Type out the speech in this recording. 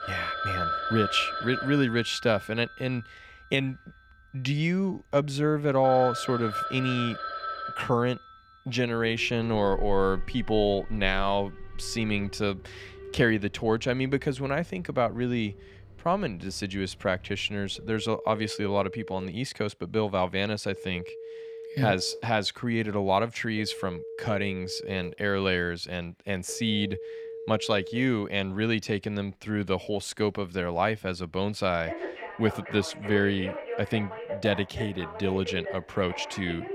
yeah man rich ri- really rich stuff and it, and and do you observe at all, sort of any current generation or, or people now seeming to carry the torch? I mean, because when I think about really prominent deciduous practitioners, there's a, obviously a lot of people on the East Coast, but Bill Valvanis, I think, yeah. has has created a lot of trees from cuttings and air layers and and seed, much like you, and really taken them through the whole scope of their life as a bonsai, with this very I think dedicated, diligent approach to